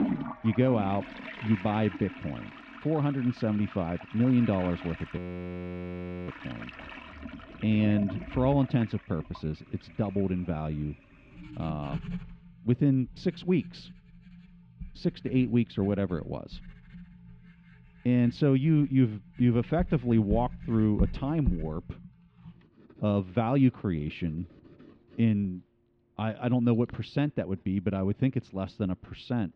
you go out you buy bitcoin 475 million dollars worth of bitcoin and for all intents and purposes it's doubled in value uh, within 6 weeks 6 to 8 weeks or whatever it was and so you you've you've effectively walked through a time warp of value creation in I, I don't know what percent that would be, but I would think it's less than a percent